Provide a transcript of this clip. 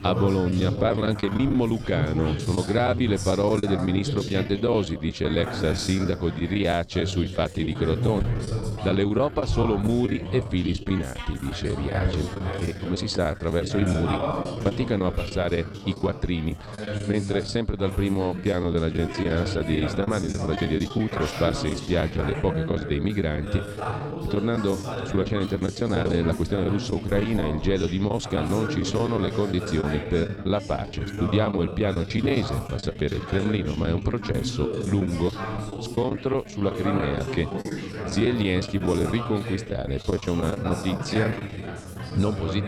a Bologna parla anche Mimmo Lucano. Sono gravi le parole del ministro Piantedosi, dice l'ex sindaco di Riace sui fatti di Crotone. Dall'Europa solo muri e fili spinati, dice Riace. E come si sa, attraverso i muri faticano a passare i quattrini. Mentre, sempre dal primo piano dell'agenzia ANSA di stamani, la tragedia di Cutro sparse in spiaggia le poche cose dei migranti. E tornando sulla scena internazionale, la questione russo-ucraina e il gelo di Mosca non ci sono le condizioni per la pace. Studiamo il piano cinese, fa sapere il Cremlino, ma è un processo lungo. Scontro sulla Crimea che Zielensky vuole riconquistare. Poi c'è una notizia non